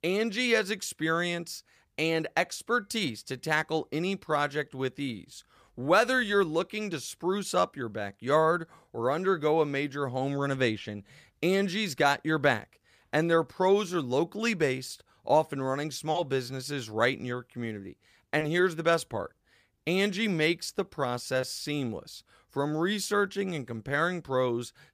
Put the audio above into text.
Angie has experience and expertise to tackle any project with ease. Whether you're looking to spruce up your backyard or undergo a major home renovation, Angie's got your back. And their pros are locally based, often running small businesses right in your community. And here's the best part Angie makes the process seamless from researching and comparing pros